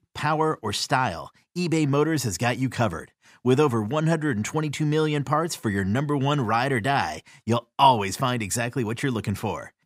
power, or style, eBay Motors has got you covered. With over 122 million parts for your number one ride or die, you'll always find exactly what you're looking for.